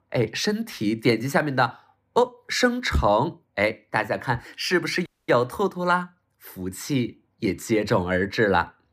哎，身体，点击下面的哦，生成。哎，大家看，是不是有兔兔啦？福气也接踵而至了